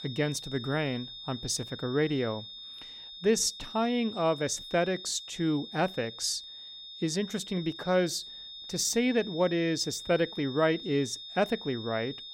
Against the Grain on Pacifica Radio. This tying of aesthetics to ethics is interesting because. To say that what is aesthetically right is ethically right,